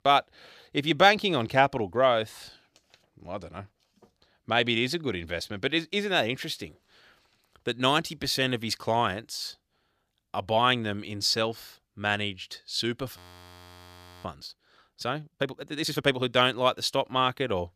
But if you're banking on capital growth, I don't know. Maybe it is a good investment. But isn't that interesting that ninety percent of his clients are buying them in self-managed super funds? So people, this is for people who don't like the stock market or